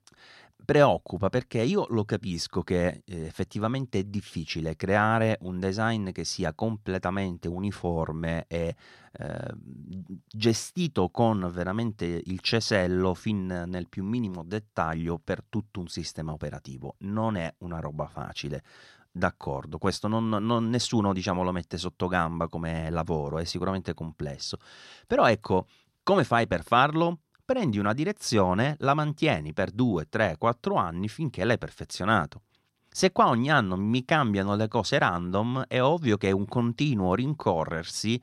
preoccupa perché io lo capisco che effettivamente è difficile creare un design che sia completamente uniforme e eh, gestito con veramente il cesello fin nel più minimo dettaglio per tutto un sistema operativo. Non è una roba facile. D'accordo, questo non, non, nessuno diciamo, lo mette sotto gamba come lavoro, è sicuramente complesso. Però ecco come fai per farlo? Prendi una direzione, la mantieni per 2, 3, 4 anni finché l'hai perfezionato. Se qua ogni anno mi cambiano le cose random, è ovvio che è un continuo rincorrersi